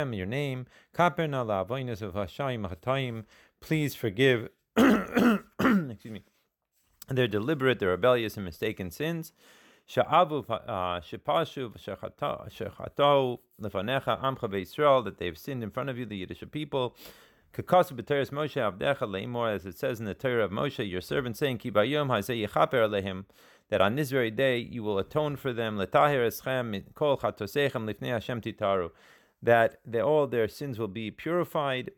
your name, of please forgive. Excuse me. Their deliberate, their rebellious, and mistaken sins. that they have sinned in front of you, the Yiddish people. As it says in the Torah of Moshe, your servant saying, that on this very day you will atone for them, that they, all their sins will be purified